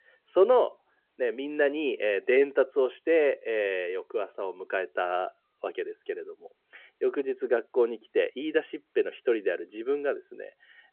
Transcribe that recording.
そのね、みんなに、えー、伝達をして、えー、翌朝を迎えたわけですけれども翌日学校に来て言い出しっぺの一人である自分がですね